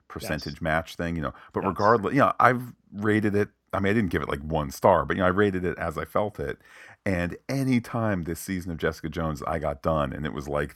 percentage yes. match thing you know but yes. regardless you know i've rated it i mean i didn't give it like one star but you know i rated it as i felt it and anytime this season of jessica jones i got done and it was like